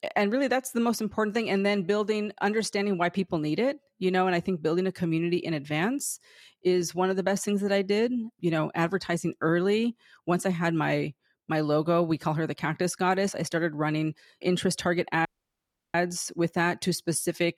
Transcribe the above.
and really that's the most important thing and then building understanding why people need it, you know, and I think building a community in advance is one of the best things that I did, you know, advertising early once I had my my logo, we call her the cactus goddess. I started running interest target ads with that to specific